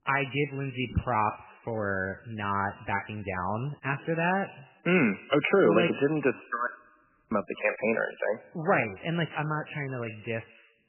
I give Lindsay props for not backing down after that. Mm. Oh, true. So, like, like, it didn't destroy momentum of the campaign or anything. Right. And like, I'm not trying to like diss